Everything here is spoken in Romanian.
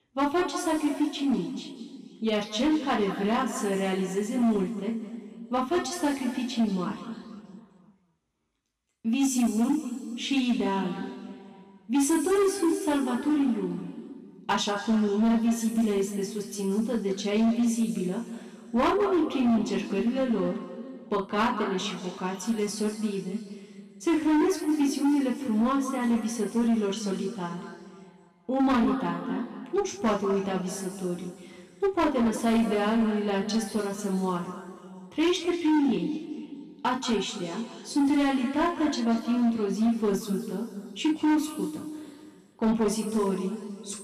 va face sacrificii mici, iar cel care vrea să realizeze multe va face sacrificii mari. Viziuni și idealuri. Visătorii sunt salvatorii lumii. Așa cum lumea vizibilă este susținută de cea invizibilă, oamenii prin încercările lor, păcatele și vocațiile sordide, se hrănesc cu viziunile frumoase ale visătorilor solitari. Umanitatea nu își poate uita visătorii, nu poate lăsa idealurile acestora să moară. Trăiește prin ei. Aceștia sunt realitatea ce va fi într-o zi văzută și cunoscută. Compozitorii,